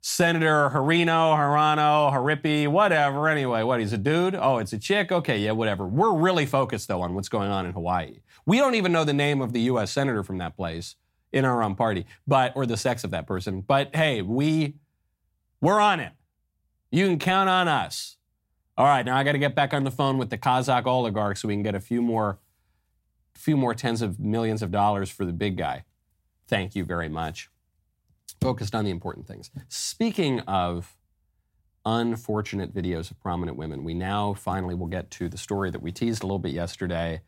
Senator Harino, Harano, Haripi, whatever anyway, what is a dude? Oh, it's a chick. Okay, yeah, whatever. We're really focused though on what's going on in Hawaii. We don't even know the name of the US senator from that place in our own party, but or the sex of that person. But hey, we we're on it. You can count on us. All right, now I got to get back on the phone with the Kazakh oligarch so we can get a few more, a few more tens of millions of dollars for the big guy. Thank you very much. Focused on the important things. Speaking of unfortunate videos of prominent women, we now finally will get to the story that we teased a little bit yesterday.